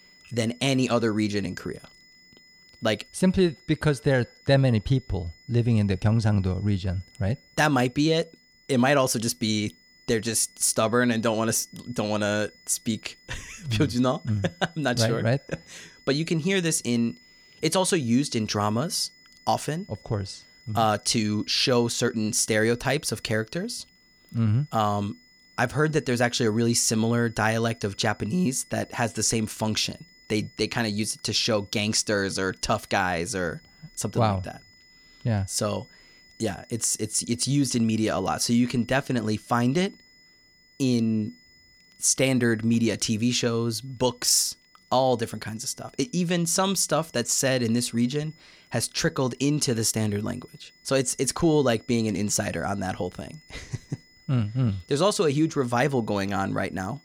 than any other region in korea like simply because there are that many people living in the gyeongsangdo region right that might be it it might also just be they're just stubborn and don't want to don't want to speak. Mm. mm. I'm not right, sure, right. but you can hear this in. It's also used in dramas often, of course, mm-hmm. uh, to show certain stereotypes of characters. Mm-hmm. Um, I've heard that there's actually a really similar dialect of Japanese that has the same function. They they kind of use it to show gangsters or tough guys or something wow. like that. Yeah, so. Yeah, it's it's it's used in media a lot, so you can definitely find it in standard media, TV shows, books, all different kinds of stuff. It, even some stuff that's said in this region has trickled into the standard language. So it's it's cool, like being an insider on that whole thing. mm-hmm. There's also a huge revival going on right now,